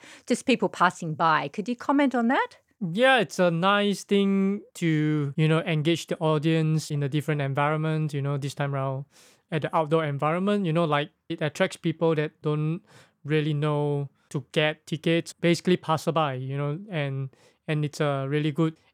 just people passing by could you comment on that yeah it's a nice thing to you know engage the audience in a different environment you know this time around at the outdoor environment you know like it attracts people that don't really know to get tickets basically pass by you know and and it's a really good